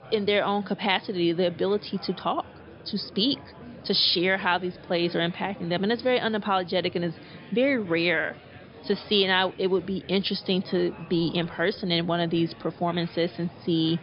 in their own capacity the ability to talk, to speak, to share how these plays are impacting them. And it's very unapologetic, and it's very rare to see. And I, it would be interesting to be in person in one of these performances and see